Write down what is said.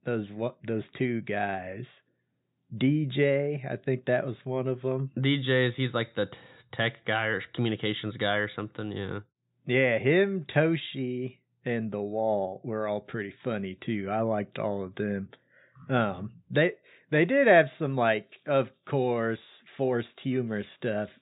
those, what those two guys? DJ, I think that was one of them. DJ is he's like the t- tech guy or communications guy or something. Yeah, yeah. Him, Toshi, and the Wall were all pretty funny too. I liked all of them. Um They they did have some like, of course, forced humor stuff